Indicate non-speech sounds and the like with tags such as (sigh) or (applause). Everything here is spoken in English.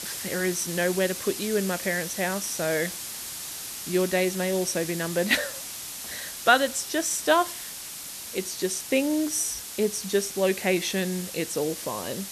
there is nowhere to put you in my parents' house, so your days may also be numbered (laughs) but it's just stuff it's just things it's just location it's all fine